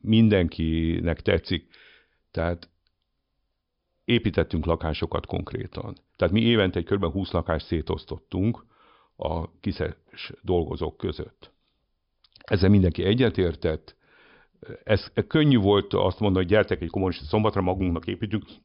mindenkinek tetszik. Tehát építettünk lakásokat konkrétan. Tehát mi évente egy körben 20 lakást szétosztottunk a kiszes dolgozók között. Ezzel mindenki egyetértett. Ez könnyű volt azt mondani, hogy gyertek egy kommunista szombatra, magunknak építjük,